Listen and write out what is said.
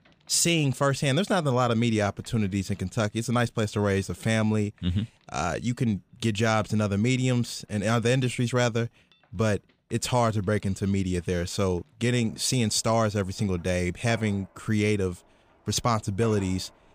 Seeing firsthand, there's not a lot of media opportunities in Kentucky. It's a nice place to raise a family. Mm-hmm. Uh, you can get jobs in other mediums and in other industries, rather, but it's hard to break into media there. So, getting seeing stars every single day, having creative responsibilities,